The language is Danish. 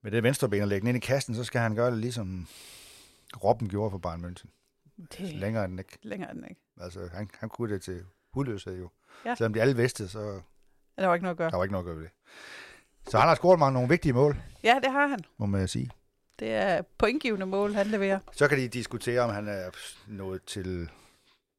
med det venstre ben at lægge ind i kassen, så skal han gøre det ligesom Robben gjorde for Bayern München. Okay. Så længere end ikke. Længere end ikke. Altså, han, han kunne det til hudløshed jo. Ja. Selvom de alle vidste, så der var ikke noget at gøre. Der var ikke noget at gøre ved det. Så han har scoret mange nogle vigtige mål. Ja, det har han. Må jeg sige. Det er på indgivende mål, han leverer. Så kan de diskutere, om han er nået til